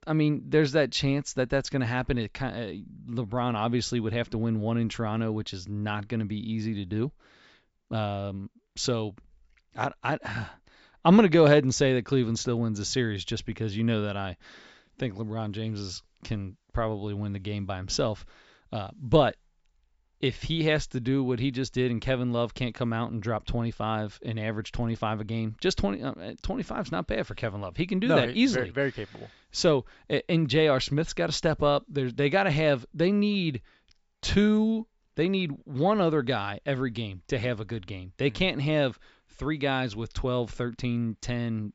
I mean, there's that chance that that's going to happen. It kinda, uh, LeBron obviously would have to win one in Toronto, which is not going to be easy to do. Um, so I I I'm going to go ahead and say that Cleveland still wins the series just because you know that I Think LeBron James can probably win the game by himself, uh, but if he has to do what he just did and Kevin Love can't come out and drop 25 an average 25 a game, just 20, 25 uh, is not bad for Kevin Love. He can do no, that easily. Very, very capable. So, and J.R. smith Smith's got to step up. They're, they got to have. They need two. They need one other guy every game to have a good game. They can't have three guys with 12, 13, 10,